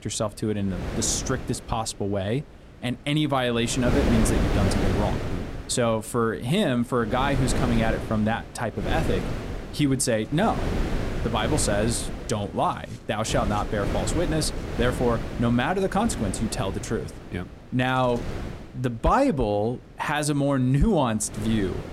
yourself to it in the, the strictest possible way and any violation of it means that you've done something wrong. Mm. So for him, for a guy who's coming at it from that type of ethic, he would say, "No, the Bible says don't lie. Thou shalt not bear false witness. Therefore, no matter the consequence, you tell the truth." Yeah. Now the Bible has a more nuanced view